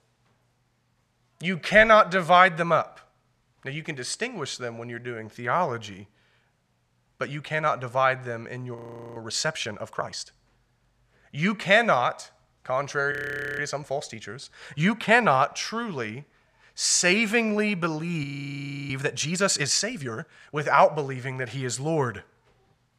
you cannot divide them up now you can distinguish them when you're doing theology but you cannot divide them in your reception of Christ. You cannot, contrary to some false teachers, you cannot truly savingly believe that Jesus is savior without believing that he is lord.